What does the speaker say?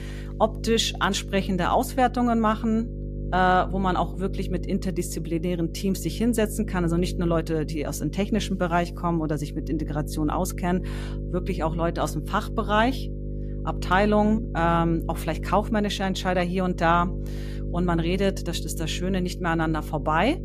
optisch ansprechende Auswertungen machen, äh, wo man auch wirklich mit interdisziplinären Teams sich hinsetzen kann also nicht nur Leute, die aus dem technischen Bereich kommen oder sich mit Integration auskennen, wirklich auch Leute aus dem Fachbereich, Abteilung, ähm, auch vielleicht kaufmännische Entscheider hier und da. Und man redet, das ist das Schöne, nicht mehr aneinander vorbei,